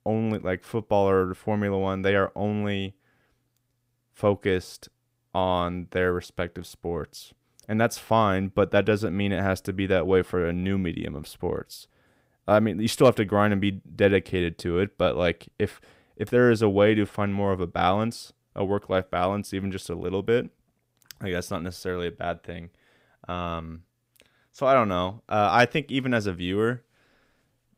only like football or Formula One. They are only focused on their respective sports. And that's fine, but that doesn't mean it has to be that way for a new medium of sports. I mean, you still have to grind and be dedicated to it. But like, if if there is a way to find more of a balance, a work life balance, even just a little bit, like that's not necessarily a bad thing. Um, so I don't know. Uh, I think even as a viewer,